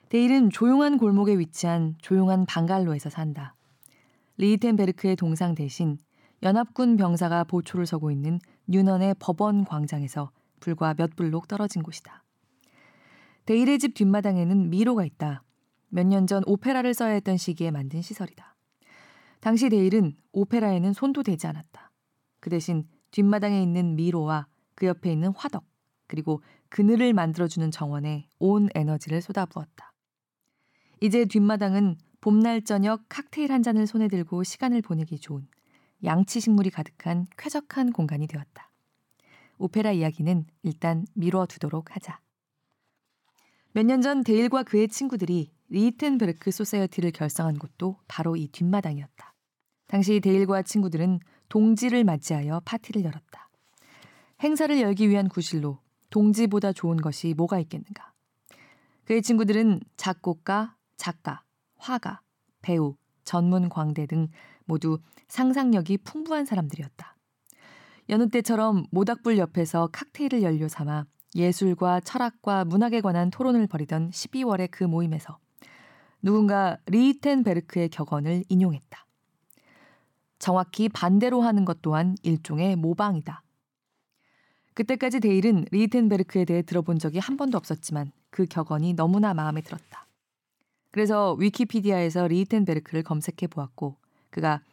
데일은 조용한 골목에 위치한 조용한 방갈로에서 산다. 리텐베르크의 동상 대신 연합군 병사가 보초를 서고 있는 뉴넌의 법원 광장에서 불과 몇 블록 떨어진 곳이다. 데일의 집 뒷마당에는 미로가 있다. 몇년전 오페라를 써야 했던 시기에 만든 시설이다. 당시 데일은 오페라에는 손도 대지 않았다. 그 대신 뒷마당에 있는 미로와 그 옆에 있는 화덕, 그리고 그늘을 만들어 주는 정원에 온 에너지를 쏟아부었다. 이제 뒷마당은 봄날 저녁 칵테일 한 잔을 손에 들고 시간을 보내기 좋은 양치 식물이 가득한 쾌적한 공간이 되었다. 오페라 이야기는 일단 미뤄두도록 하자. 몇년전 데일과 그의 친구들이 리이튼 브르크 소세어티를 결성한 곳도 바로 이 뒷마당이었다. 당시 데일과 친구들은 동지를 맞이하여 파티를 열었다. 행사를 열기 위한 구실로. 동지보다 좋은 것이 뭐가 있겠는가? 그의 친구들은 작곡가, 작가, 화가, 배우, 전문 광대 등 모두 상상력이 풍부한 사람들이었다. 여느 때처럼 모닥불 옆에서 칵테일을 연료 삼아 예술과 철학과 문학에 관한 토론을 벌이던 12월의 그 모임에서 누군가 리이텐베르크의 격언을 인용했다. 정확히 반대로 하는 것 또한 일종의 모방이다. 그 때까지 데일은 리이텐베르크에 대해 들어본 적이 한 번도 없었지만 그 격언이 너무나 마음에 들었다. 그래서 위키피디아에서 리이텐베르크를 검색해 보았고 그가